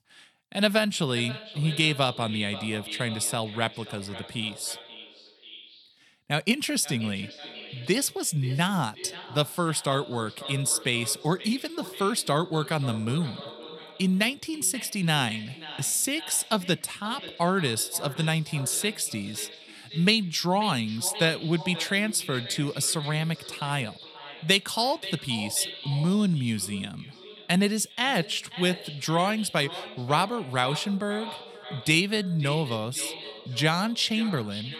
and eventually he gave up on the idea of trying to sell replicas of the piece. Now, interestingly, this was not the first artwork in space or even the first artwork on the moon. In 1969, Six of the top artists of the 1960s made drawings that would be transferred to a ceramic tile. They called the piece Moon Museum, and it is etched with drawings by Robert Rauschenberg, David Novos, John Chamberlain,